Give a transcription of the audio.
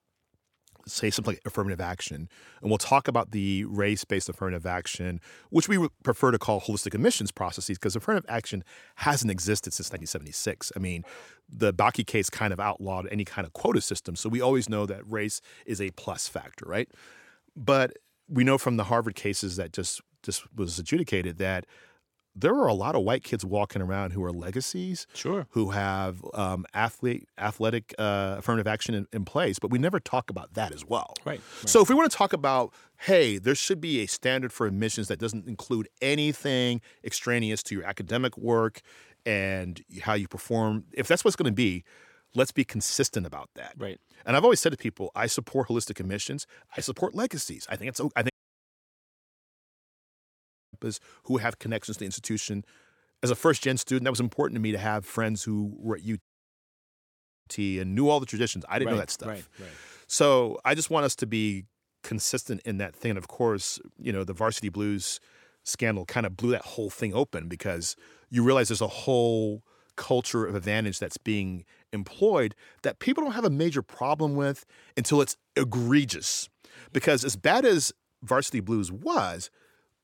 Say something like affirmative action, and we'll talk about the race based affirmative action, which we would prefer to call holistic admissions processes because affirmative action hasn't existed since 1976. I mean, the Bakke case kind of outlawed any kind of quota system, so we always know that race is a plus factor, right? But we know from the Harvard cases that just, just was adjudicated that. There are a lot of white kids walking around who are legacies, sure. who have um, athlete athletic uh, affirmative action in, in place, but we never talk about that as well, right, right so if we want to talk about, hey, there should be a standard for admissions that doesn't include anything extraneous to your academic work and how you perform if that's what's going to be let's be consistent about that right and i've always said to people i support holistic admissions i support legacies i think it's, I think campus who have connections to the institution as a first gen student that was important to me to have friends who were at ut ut and knew all the traditions i didn't right. know that stuff right. Right. so i just want us to be consistent in that thing and of course you know the varsity blues scandal kind of blew that whole thing open because you realize there's a whole Culture of advantage that's being employed that people don't have a major problem with until it's egregious. Because as bad as Varsity Blues was,